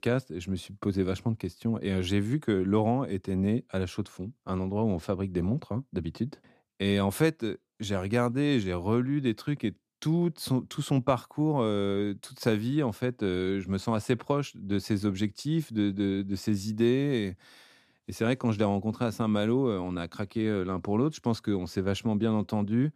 je me suis posé vachement de questions et euh, j'ai vu que Laurent était né à La Chaux-de-Fonds un endroit où on fabrique des montres hein, d'habitude et en fait j'ai regardé, j'ai relu des trucs et tout son, tout son parcours, euh, toute sa vie, en fait, euh, je me sens assez proche de ses objectifs, de, de, de ses idées. Et, et c'est vrai que quand je l'ai rencontré à Saint-Malo, on a craqué l'un pour l'autre. Je pense qu'on s'est vachement bien entendu.